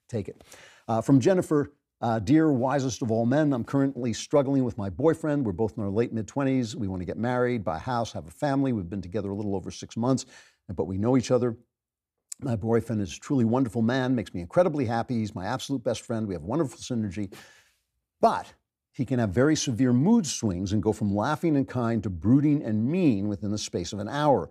take it uh, from Jennifer, Uh, Dear wisest of all men, I'm currently struggling with my boyfriend. We're both in our late mid 20s. We want to get married, buy a house, have a family. We've been together a little over six months, but we know each other. My boyfriend is a truly wonderful man, makes me incredibly happy. He's my absolute best friend. We have wonderful synergy. But he can have very severe mood swings and go from laughing and kind to brooding and mean within the space of an hour.